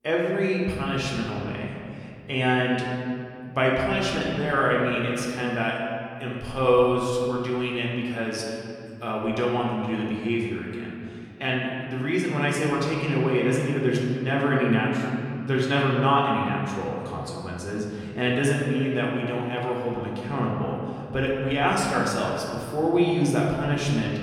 every punishment away, and by punishment there i mean it's kind of that imposed we're doing it because uh, we don't want them to do the behavior again and the reason when i say we're taking it away it doesn't mean that there's never any natural there's never not any natural consequences and it doesn't mean that we don't ever hold them accountable but it, we ask ourselves before we use that punishment